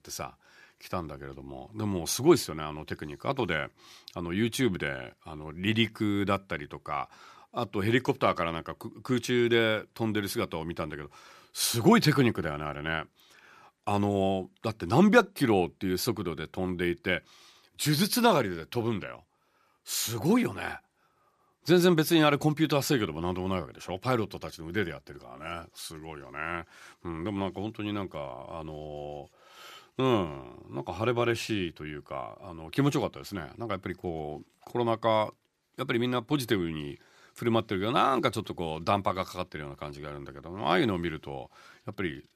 てさ。来たんだけれどもでもすごいですよねあのテクニック後であとで YouTube であの離陸だったりとかあとヘリコプターからなんか空中で飛んでる姿を見たんだけどすごいテクニックだよねあれねあのだって何百キロっていう速度で飛んでいて呪術りで飛ぶんだよすごいよね全然別にあれコンピューター制御でもなんでもないわけでしょパイロットたちの腕でやってるからねすごいよねうんでもなんか本当になんかあのうん、なんか晴れ晴れれしいといとうかかか気持ちよかったですねなんかやっぱりこうコロナ禍やっぱりみんなポジティブに振る舞ってるけどなんかちょっとこうダンパーがかかってるような感じがあるんだけどああいうのを見るとやっぱり